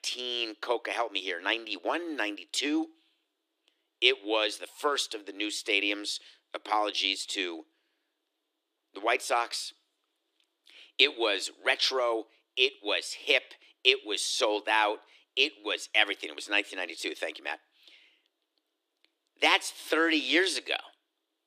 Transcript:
Coca, help me here, 91, 92, it was the first of the new stadiums. Apologies to the White Sox. It was retro. It was hip. It was sold out. It was everything. It was 1992. Thank you, Matt. That's 30 years ago.